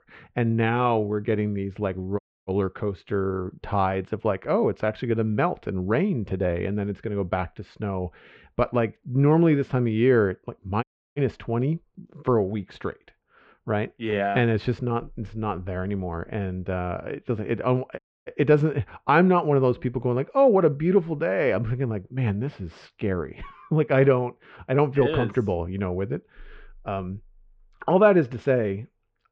And now we're getting these like roller coaster tides of like, oh, it's actually going to melt and rain today and then it's going to go back to snow. But like normally this time of year, like minus 20 for a week straight. Right. Yeah. And it's just not it's not there anymore. And uh, it doesn't. It it doesn't. I'm not one of those people going like, oh, what a beautiful day. I'm thinking like, man, this is scary. Like, I don't. I don't feel comfortable. You know, with it. Um, all that is to say,